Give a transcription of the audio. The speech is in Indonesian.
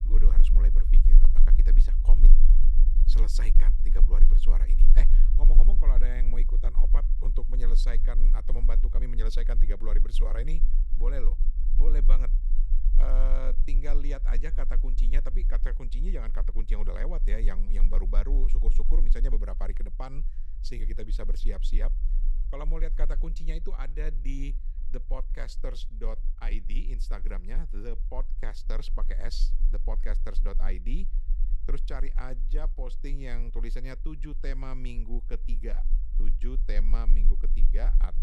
gue udah harus mulai berpikir. Apakah kita bisa komit selesaikan 30 hari bersuara ini. Eh, ngomong-ngomong kalau ada yang mau ikutan opat untuk menyelesaikan atau membantu kami menyelesaikan 30 hari bersuara ini, boleh loh. Boleh banget. Uh, tinggal lihat aja kata kuncinya tapi kata kuncinya jangan kata kunci yang udah lewat ya yang yang baru-baru syukur-syukur misalnya beberapa hari ke depan sehingga kita bisa bersiap-siap kalau mau lihat kata kuncinya itu ada di thepodcasters.id instagramnya thepodcasters pakai s thepodcasters.id Terus cari aja posting yang tulisannya 7 tema minggu ketiga. 7 tema minggu ketiga.